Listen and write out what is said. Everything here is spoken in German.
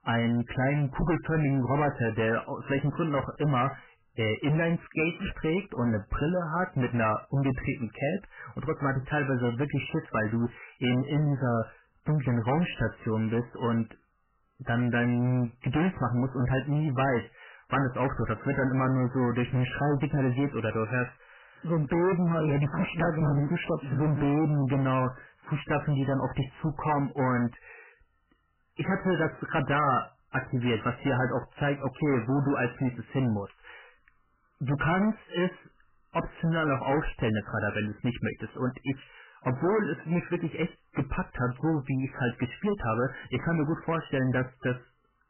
einen kleinen kugelförmigen Roboter, der aus welchen Gründen auch immer äh, Inline Skates trägt und eine Brille hat mit einer umgedrehten Cap und trotzdem hatte ich teilweise wirklich Schiss, weil du eben in dieser dunklen Raumstation bist und dann dein Gedöns machen musst und halt nie weiß, wann das auftritt. Das wird dann immer nur so durch einen Schrei signalisiert oder du hörst so ein Beben halt. Ja, die Fußstapfen. Ja, genau, die Fußstapfen. So ein Beben ja. genau, Fußstapfen, die dann auf dich zukommen und ich hatte das Radar aktiviert, was dir halt auch zeigt, okay, wo du als nächstes hin musst. Du kannst es optional auch ausstellen, das Radar, wenn du es nicht möchtest. Und ich, obwohl es mich wirklich echt gepackt hat, so wie ich es halt gespielt habe, ich kann mir gut vorstellen, dass das